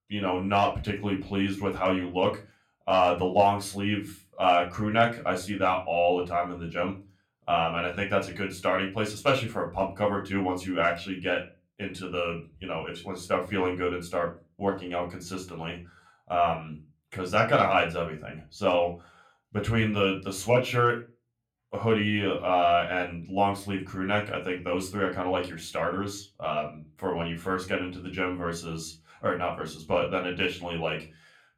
you know not particularly pleased with how you look, uh, the long sleeve uh, crew neck—I see that all the time in the gym, um, and I think that's a good starting place, especially for a pump cover too. Once you actually get into the, you know, if once you start feeling good and start working out consistently. Um, because that kind of hides everything. So, between the, the sweatshirt, hoodie, uh, and long sleeve crew neck, I think those three are kind of like your starters um, for when you first get into the gym. Versus, or not versus, but then additionally, like